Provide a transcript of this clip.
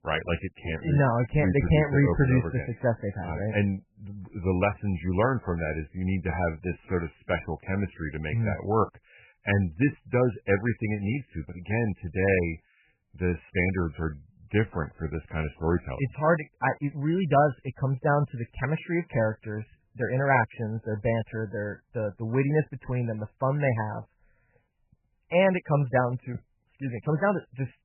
right? Like it can't. Re- no, it can't. They can't it reproduce it over over the again. success they've had, right? Um, and th- the lessons you learn from that is you need to have this sort of special chemistry to make mm. that work, and this does everything it needs to. But again, today, the standards are. Different for this kind of storytelling. It's hard. It, I, it really does. It comes down to the chemistry of characters, their interactions, their banter, their the the wittiness between them, the fun they have. And it comes down to, excuse me, it comes down to just